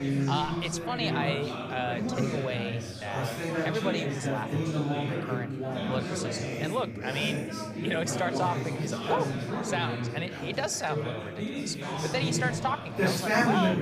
Uh, it's funny. I uh, take away that everybody was laughing at him in the current political system. And look, I mean, you know, he starts off making and he's like, woo, sounds. And it, it does sound a little ridiculous. But then he starts talking. And I was like, well,